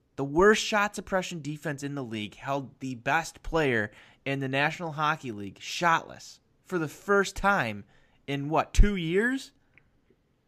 The worst shot suppression defense in the league held the best player in the National Hockey League shotless for the first time in what, two years?